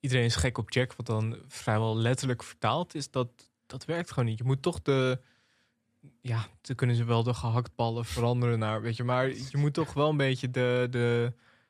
Iedereen is gek op Jack. Wat dan vrijwel letterlijk vertaald is. Dat, dat werkt gewoon niet. Je moet toch de... Ja, dan kunnen ze wel de gehaktballen veranderen naar... Nou, je, maar je moet toch wel een beetje de, de